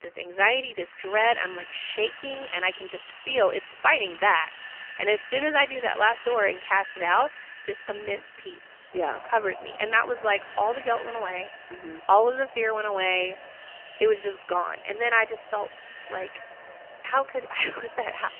this anxiety this dread i'm like shaking and i can just feel it's fighting back and as soon as i do that last door and cast it out just immense peace yeah. covers me and that was like all the guilt went away mm-hmm. all of the fear went away it was just gone and then i just felt like how could i let that